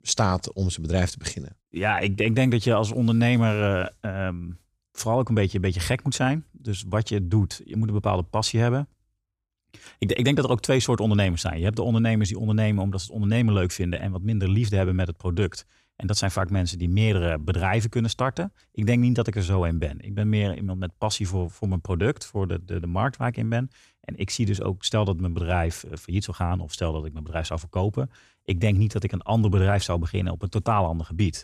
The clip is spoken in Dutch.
staat om zijn bedrijf te beginnen? Ja, ik denk, ik denk dat je als ondernemer uh, vooral ook een beetje, een beetje gek moet zijn. Dus wat je doet, je moet een bepaalde passie hebben. Ik denk dat er ook twee soorten ondernemers zijn. Je hebt de ondernemers die ondernemen omdat ze het ondernemen leuk vinden en wat minder liefde hebben met het product. En dat zijn vaak mensen die meerdere bedrijven kunnen starten. Ik denk niet dat ik er zo in ben. Ik ben meer iemand met passie voor, voor mijn product, voor de, de, de markt waar ik in ben. En ik zie dus ook, stel dat mijn bedrijf failliet zou gaan of stel dat ik mijn bedrijf zou verkopen, ik denk niet dat ik een ander bedrijf zou beginnen op een totaal ander gebied.